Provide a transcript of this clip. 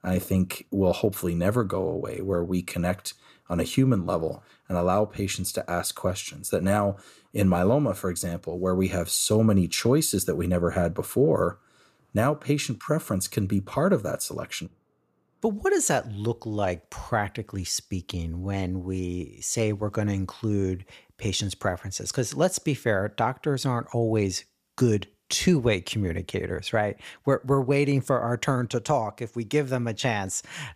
I think, will hopefully never go away where we connect on a human level and allow patients to ask questions. That now, in myeloma, for example, where we have so many choices that we never had before, now patient preference can be part of that selection. But what does that look like, practically speaking, when we say we're going to include patients' preferences? Because let's be fair, doctors aren't always good two-way communicators right we're, we're waiting for our turn to talk if we give them a chance